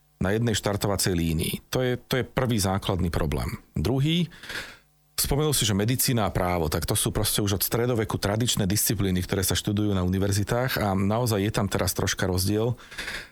na jednej štartovacej línii. To je, to je prvý základný problém. Druhý, Spomenul si, že medicína a právo, tak to sú proste už od stredoveku tradičné disciplíny, ktoré sa študujú na univerzitách a naozaj je tam teraz troška rozdiel.